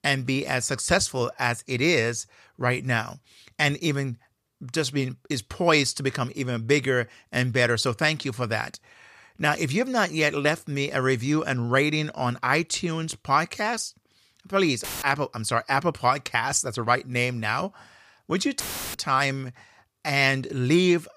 and be as successful as it is right now and even just being is poised to become even bigger and better. So thank you for that. Now if you have not yet left me a review and rating on iTunes podcast please Apple I'm sorry Apple podcast that's the right name now would you take some time and leave